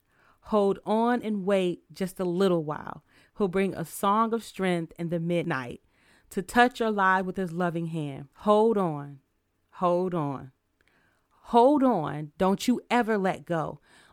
hold on and wait just a little while. He'll bring a song of strength in the midnight to touch your lives with his loving hand. Hold on, hold on, hold on. Don't you ever let go.